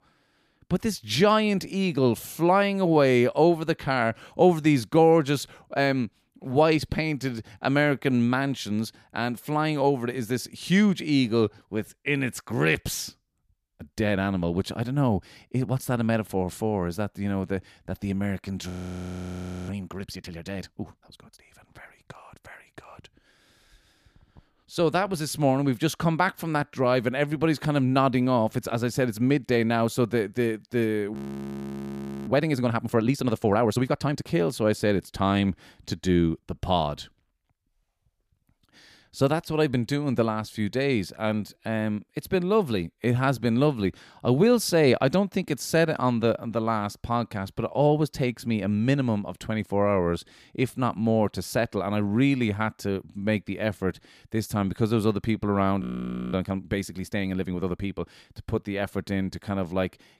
But this giant eagle flying away over the car, over these gorgeous um, white painted American mansions, and flying over it is this huge eagle within its grips, a dead animal. Which I don't know. It, what's that a metaphor for? Is that you know the that the American dream grips you till you're dead? Ooh, that was good, Stephen. Very god very good so that was this morning we've just come back from that drive and everybody's kind of nodding off it's as i said it's midday now so the the, the wedding isn't going to happen for at least another four hours so we've got time to kill so i said it's time to do the pod so that's what I've been doing the last few days, and um, it's been lovely. It has been lovely. I will say I don't think it said it on the on the last podcast, but it always takes me a minimum of twenty four hours, if not more, to settle. And I really had to make the effort this time because there was other people around and kind of basically staying and living with other people to put the effort in to kind of like